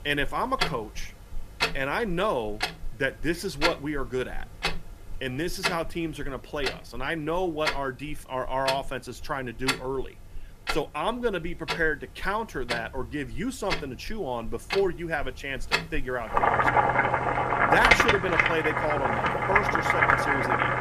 and if I'm a coach and I know that this is what we are good at and this is how teams are going to play us and I know what our def our, our offense is trying to do early so I'm going to be prepared to counter that, or give you something to chew on before you have a chance to figure out the other stuff. That should have been a play they called on the first or second series of the game.